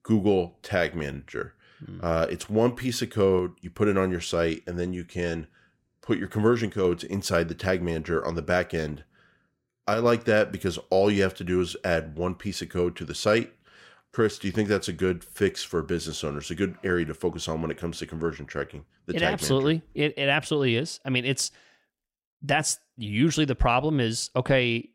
google tag manager hmm. uh, it's one piece of code you put it on your site and then you can put your conversion codes inside the tag manager on the back end i like that because all you have to do is add one piece of code to the site Chris, do you think that's a good fix for business owners? A good area to focus on when it comes to conversion tracking. The it tag absolutely. It, it absolutely is. I mean, it's that's usually the problem is okay,